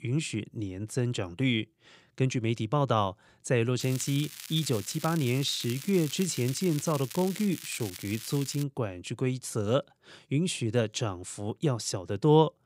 许年增长率。根据媒体报道，在洛杉矶一九七八年十月之前建造的公寓属于租金管制规则，允许的涨幅要小得多